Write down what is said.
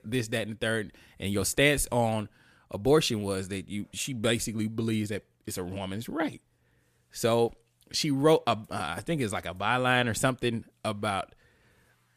this, that and third. And your stance on abortion was that you." she basically believes that it's a woman's right. So she wrote, a, uh, I think it's like a byline or something about